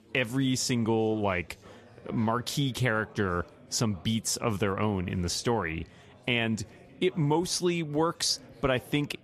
every single like marquee character some beats of their own in the story and it mostly works, but I think